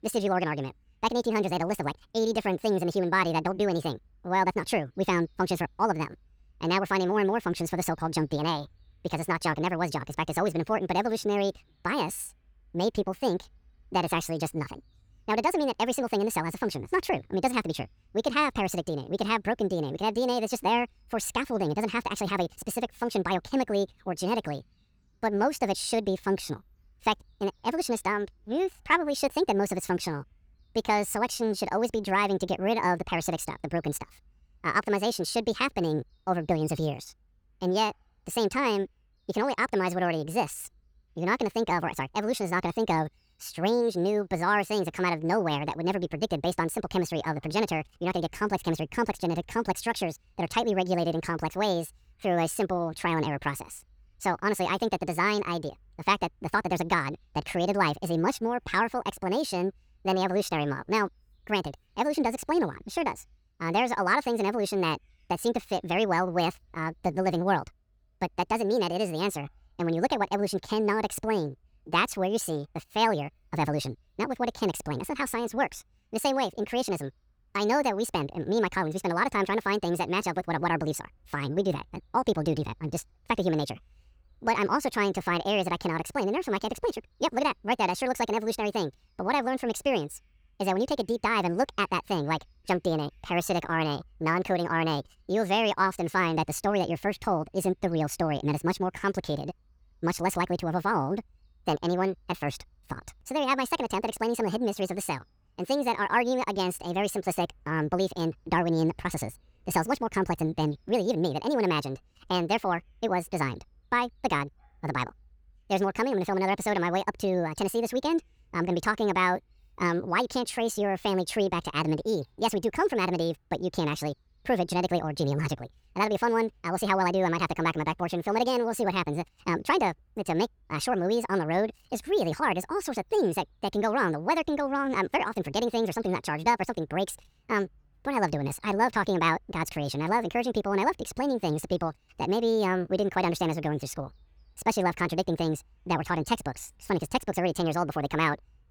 vestigial organ argument. Back in the eighteen hundreds they had a list of like eighty different things in the human body that don't do anything. Well, that's not true. We found functions for all of them. And now we're finding more and more functions for the so-called junk DNA. Because it's not junk and never was junk. In fact, it's always been important, but evolutionary bias Made people think that it's actually just nothing. Now, it doesn't mean that every single thing in the cell has a function. That's not true. I mean, it doesn't have to be true. We could have parasitic DNA. We could have broken DNA. We could have DNA that's just there for scaffolding. It doesn't have to actually have a specific function biochemically or genetically, but most of it should be functional. In fact, an in evolutionist dumb youth probably should think that most of it's functional. Because selection should always be driving to get rid of the parasitic stuff, the broken stuff. Uh, optimization should be happening over billions of years. And yet, at the same time, you can only optimize what already exists. You're not going to think of, or sorry, evolution is not going to think of strange, new, bizarre things that come out of nowhere that would never be predicted based on simple chemistry of the progenitor you're not going to get complex chemistry complex genetic complex structures that are tightly regulated in complex ways through a simple trial and error process so honestly i think that the design idea the fact that the thought that there's a god that created life is a much more powerful explanation than the evolutionary model now granted evolution does explain a lot it sure does uh, there's a lot of things in evolution that that seem to fit very well with uh, the the living world, but that doesn't mean that it is the answer. And when you look at what evolution cannot explain, that's where you see the failure of evolution. Not with what it can explain. That's not how science works. In the same way, in creationism, I know that we spend me and my colleagues we spend a lot of time trying to find things that match up with what what our beliefs are. Fine, we do that. All people do do that. I'm just. Fact of human nature, but I'm also trying to find areas that I cannot explain, and there are some I can't explain. Sure. Yep, look at that, right there. That sure looks like an evolutionary thing. But what I've learned from experience is that when you take a deep dive and look at that thing, like junk DNA, parasitic RNA, non-coding RNA, you'll very often find that the story that you're first told isn't the real story, and that it's much more complicated, much less likely to have evolved than anyone at first thought. so there you have my second attempt at explaining some of the hidden mysteries of the cell and things that are arguing against a very simplistic um, belief in darwinian processes the cell is much more complex than, than really even me that anyone imagined and therefore it was designed by the god of the bible. there's more coming i'm going to film another episode on my way up to uh, tennessee this weekend i'm going to be talking about. Um, why you can't trace your family tree back to Adam and Eve. Yes, we do come from Adam and Eve, but you can't actually prove it genetically or genealogically. And that'll be a fun one. Uh, we'll see how well I do. I might have to come back in my back porch and film it again. We'll see what happens. Uh, um, trying to to make uh, short movies on the road is really hard. There's all sorts of things that, that can go wrong. The weather can go wrong. I'm very often forgetting things or something's not charged up or something breaks. Um, but I love doing this. I love talking about God's creation. I love encouraging people and I love explaining things to people that maybe um, we didn't quite understand as we're going through school. Especially love contradicting things that were taught in textbooks. It's funny because textbooks are already 10 years old before they come out.